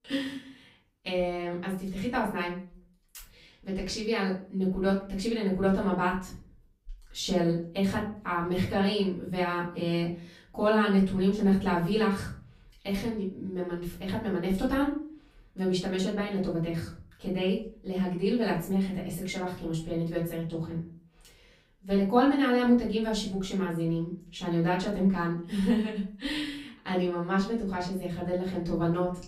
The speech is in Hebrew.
אז תפתחי את האוזניים ותקשיבי על נקודות, תקשיבי לנקודות המבט. של איך המחקרים וכל uh, הנתונים שהולכת להביא לך, איך, ממנפ, איך את ממנפת אותן ומשתמשת בהן לטובתך, כדי להגדיל ולהצמיח את העסק שלך כמשפיענית ויוצרת תוכן. ולכל מנהלי המותגים והשיווק שמאזינים, שאני יודעת שאתם כאן, אני ממש בטוחה שזה יחדד לכם תובנות